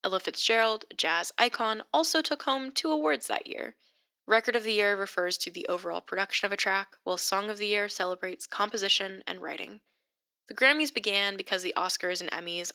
Ella Fitzgerald, a jazz icon, also took home two awards that year. Record of the Year refers to the overall production of a track, while Song of the Year celebrates composition and writing. The Grammys began because the Oscars and Emmys